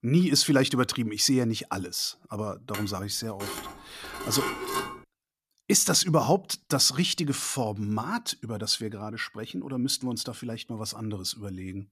Nie ist vielleicht übertrieben. Ich sehe ja nicht alles, aber darum sage ich es sehr oft. Also ist das überhaupt das richtige Format, über das wir gerade sprechen? Oder müssten wir uns da vielleicht mal was anderes überlegen?